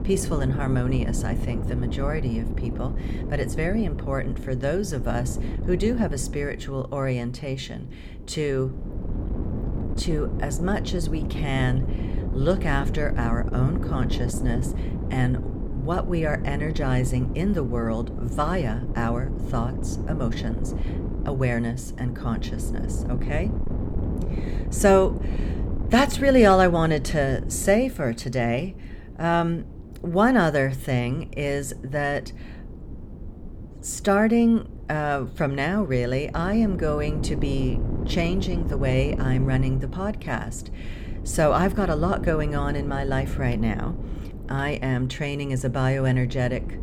peaceful and harmonious i think the majority of people but it's very important for those of us who do have a spiritual orientation to to as much as we can look after our own consciousness and what we are energizing in the world via our thoughts emotions awareness and consciousness okay so that's really all I wanted to say for today. Um, one other thing is that starting uh, from now, really, I am going to be changing the way I'm running the podcast. So I've got a lot going on in my life right now. I am training as a bioenergetic